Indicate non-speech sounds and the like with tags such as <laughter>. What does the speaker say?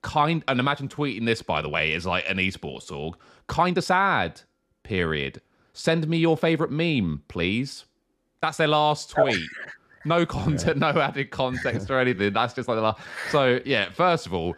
Kind and imagine tweeting this by the way, is like an esports org. Kinda sad, period. Send me your favorite meme, please. That's their last tweet. <laughs> no content, yeah. no added context or anything. That's just like the last so yeah, first of all,